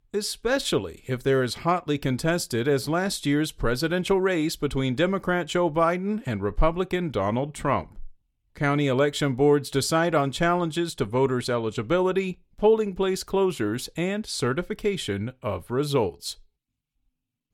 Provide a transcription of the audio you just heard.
especially if they're as hotly contested as last year's presidential race between Democrat Joe Biden and Republican Donald Trump. County election boards decide on challenges to voters' eligibility, polling place closures, and certification of results